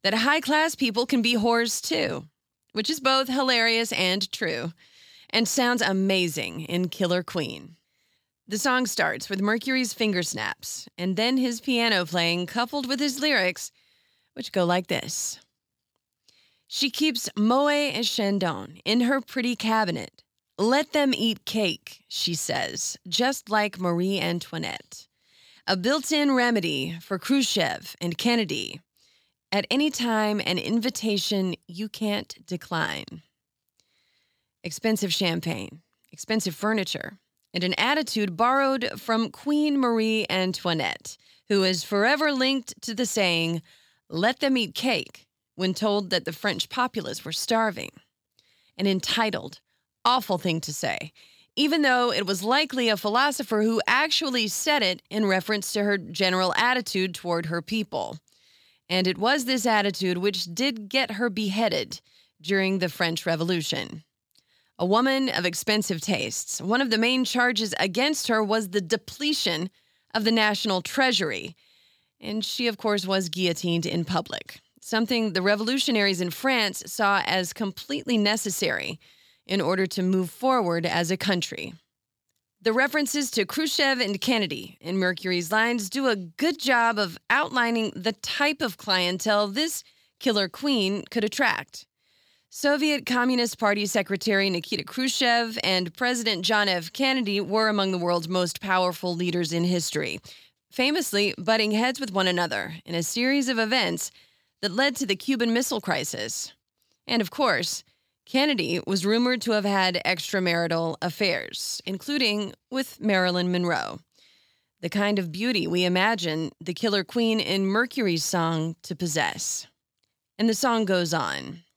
that high class people can be whores too, which is both hilarious and true and sounds amazing in Killer Queen. The song starts with Mercury's finger snaps and then his piano playing, coupled with his lyrics, which go like this. She keeps Moe and Chandon in her pretty cabinet. Let them eat cake, she says, just like Marie Antoinette. A built in remedy for Khrushchev and Kennedy. At any time, an invitation you can't decline. Expensive champagne, expensive furniture. And an attitude borrowed from Queen Marie Antoinette, who is forever linked to the saying, let them eat cake, when told that the French populace were starving. An entitled, awful thing to say, even though it was likely a philosopher who actually said it in reference to her general attitude toward her people. And it was this attitude which did get her beheaded during the French Revolution. A woman of expensive tastes. One of the main charges against her was the depletion of the national treasury. And she, of course, was guillotined in public, something the revolutionaries in France saw as completely necessary in order to move forward as a country. The references to Khrushchev and Kennedy in Mercury's lines do a good job of outlining the type of clientele this killer queen could attract. Soviet Communist Party Secretary Nikita Khrushchev and President John F. Kennedy were among the world's most powerful leaders in history, famously butting heads with one another in a series of events that led to the Cuban Missile Crisis. And of course, Kennedy was rumored to have had extramarital affairs, including with Marilyn Monroe, the kind of beauty we imagine the killer queen in Mercury's song to possess. And the song goes on.